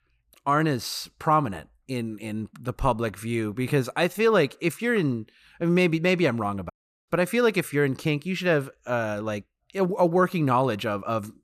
aren't as prominent in, in the public view, because I feel like if you're in, I mean, maybe, maybe I'm wrong about but I feel like if you're in kink, you should have, uh, like a, a working knowledge of, of